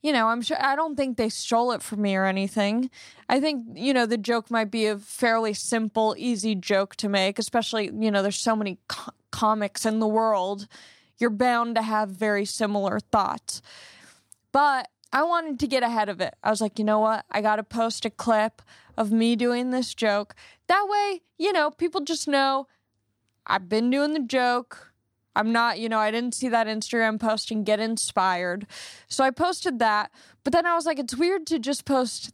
You know, I'm sure I don't think they stole it from me or anything. I think, you know, the joke might be a fairly simple easy joke to make, especially, you know, there's so many co- comics in the world. You're bound to have very similar thoughts. But I wanted to get ahead of it. I was like, "You know what? I got to post a clip of me doing this joke. That way, you know, people just know i've been doing the joke i'm not you know i didn't see that instagram posting get inspired so i posted that but then i was like it's weird to just post